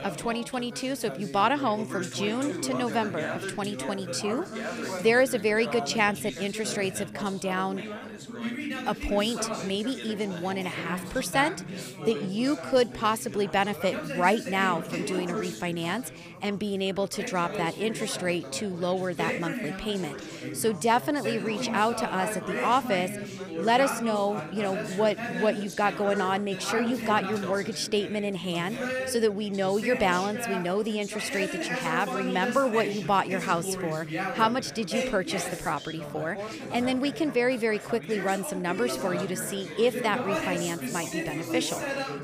of 2022. So, if you bought a home from June to November of 2022, there is a very good chance that interest rates have come down a point, maybe even 1.5%, that you could possibly benefit right now from doing a refinance and being able to drop that interest rate to lower that monthly payment. So, definitely reach out to us at the office let us know you know what what you've got going on make sure you've got your mortgage statement in hand so that we know your balance we know the interest rate that you have remember what you bought your house for how much did you purchase the property for and then we can very very quickly run some numbers for you to see if that refinance might be beneficial